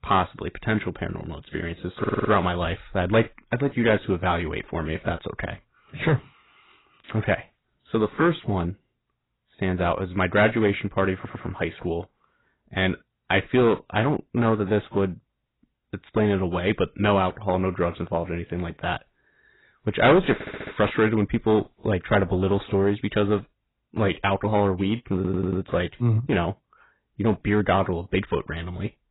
possibly potential paranormal experiences throughout my life. That I'd like I'd like you guys to evaluate for me if that's okay. Sure. Okay. So the first one stands out as my graduation party from high school. And I feel I don't know that this would explain it away, but no alcohol, no drugs involved, anything like that, which I always get frustrated when people like try to belittle stories because of like alcohol or weed. Because it's like, mm-hmm. you know, you don't beer goggle a Bigfoot randomly.